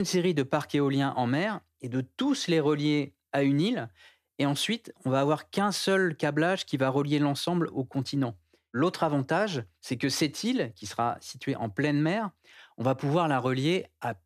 série de parcs éoliens en mer et de tous les relier à une île. Et ensuite, on va avoir qu'un seul câblage qui va relier l'ensemble au continent. L'autre avantage, c'est que cette île, qui sera située en pleine mer, on va pouvoir la relier à